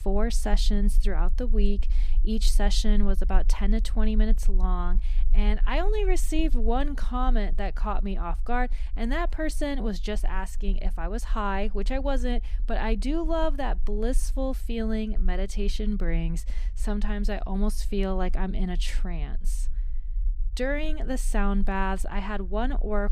four sessions throughout the week. Each session was about 10 to 20 minutes long. And I only received one comment that caught me off guard. And that person was just asking if I was high, which I wasn't. But I do love that blissful feeling meditation brings. Sometimes I almost feel like I'm in a trance. During the sound baths, I had one